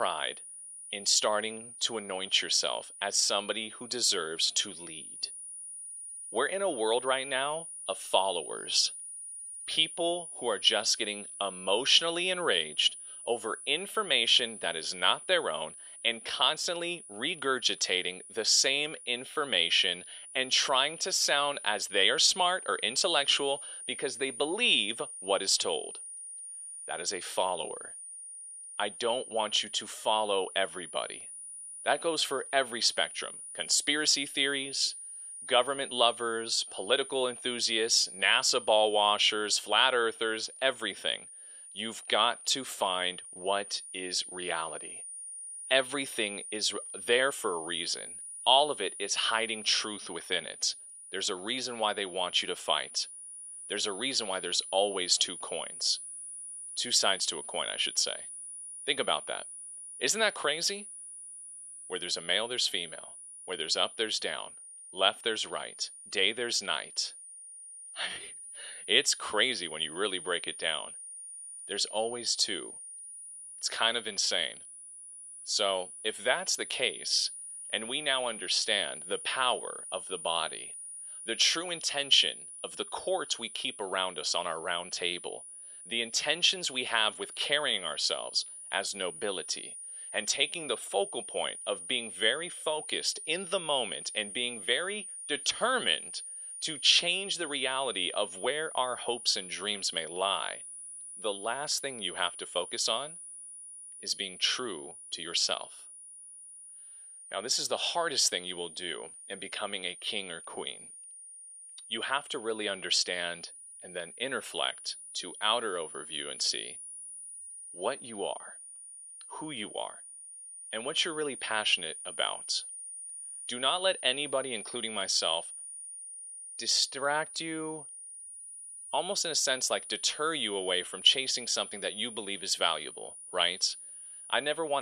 in starting to anoint yourself as somebody who deserves to lead. We're in a world right now of followers, people who are just getting emotionally enraged over information that is not their own and constantly regurgitating the same information and trying to sound as they are smart or intellectual because they believe what is told. That is a follower. I don't want you to follow everybody. That goes for every spectrum conspiracy theories, government lovers, political enthusiasts, NASA ball washers, flat earthers, everything. You've got to find what is reality. Everything is there for a reason. All of it is hiding truth within it. There's a reason why they want you to fight, there's a reason why there's always two coins two sides to a coin i should say think about that isn't that crazy where there's a male there's female where there's up there's down left there's right day there's night I mean, it's crazy when you really break it down there's always two it's kind of insane so if that's the case and we now understand the power of the body the true intention of the courts we keep around us on our round table the intentions we have with carrying ourselves as nobility and taking the focal point of being very focused in the moment and being very determined to change the reality of where our hopes and dreams may lie, the last thing you have to focus on is being true to yourself. Now, this is the hardest thing you will do in becoming a king or queen. You have to really understand and then interflect. To outer overview and see what you are, who you are, and what you're really passionate about. Do not let anybody, including myself, distract you, almost in a sense, like deter you away from chasing something that you believe is valuable, right? I never